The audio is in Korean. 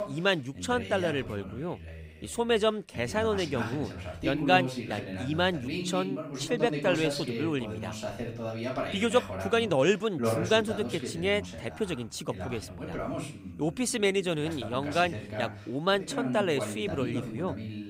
2만 6천 달러를 벌고요. 소매점 계산원의 경우 연간 약 2만 6,700 달러의 소득을 올립니다. 비교적 구간이 넓은 중간소득계층의 대표적인 직업 보겠습니다. 오피스 매니저는 연간 약 5만 1000달러의 수입을 올리고요.